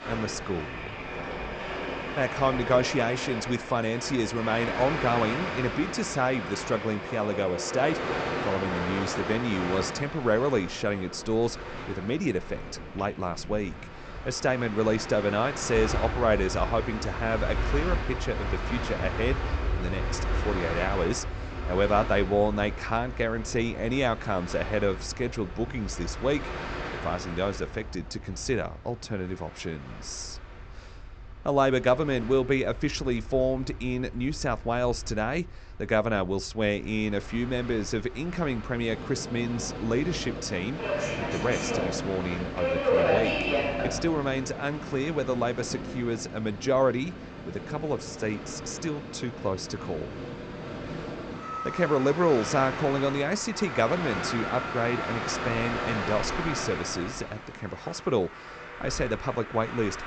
and the school back home negotiations with financiers remain ongoing in a bid to save the struggling pialago estate following the news the venue was temporarily shutting its doors with immediate effect late last week a statement released overnight says operators are hoping to have a clearer picture of the future ahead in the next 48 hours however they warn they can't guarantee any outcomes ahead of scheduled bookings this week advising those affected to consider alternative options a Labor government will be officially formed in New South Wales today. The governor will swear in a few members of incoming Premier Chris Minns' leadership team, with the rest to be sworn in over the coming week. It still remains unclear whether Labor secures a majority, with a couple of states still too close to call. The Canberra Liberals are calling on the ACT Government to upgrade and expand endoscopy services at the Canberra Hospital. They say the public wait list